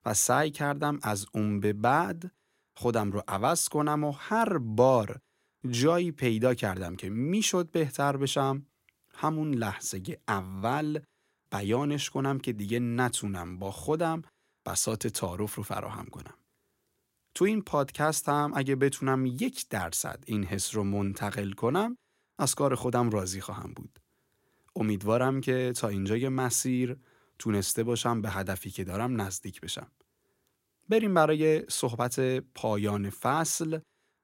و سعی کردم از اون به بعد خودم رو عوض کنم و هر بار جایی پیدا کردم که میشد بهتر بشم همون لحظه اول بیانش کنم که دیگه نتونم با خودم بسات تعارف رو فراهم کنم تو این پادکست هم اگه بتونم یک درصد این حس رو منتقل کنم از کار خودم راضی خواهم بود امیدوارم که تا اینجای مسیر تونسته باشم به هدفی که دارم نزدیک بشم بریم برای صحبت پایان فصل